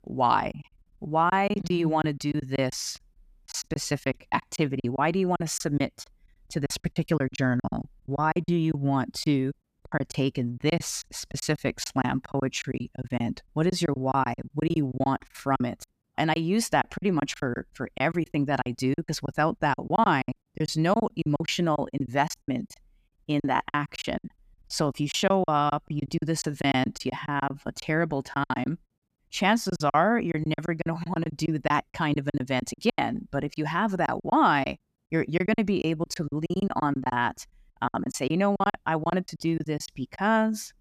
why why mm-hmm. do you want to do this specific activity why do you want to submit to this particular journal why do you want to partake in this specific slam poetry event what is your why what do you want from it and I use that pretty much for for everything that I do, because without that why, there's no emotional investment in that action. So if you show up, you do this event, you have a terrible time, chances are you're never going to want to do that kind of an event again. But if you have that why, you're, you're going to be able to lean on that um, and say, you know what? I wanted to do this because,